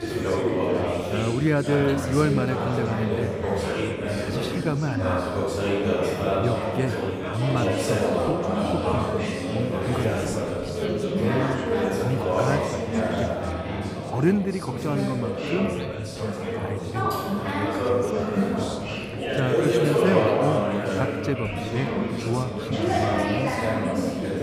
아, 우리 아들 6월 말에 군대 가는데 아직 실감은 안 납니다. 미역국에 밥 말아서 푹푹퍼 먹고 몸 건강했으면 좋겠어요. 몸 건강할 거예요. 이렇게 어른들이 걱정하는 것만큼. 아이들은 나약하지 않습니다. 예. 자 그러시면서요, 오 박재범 씨의 좋아 신청하셨네요.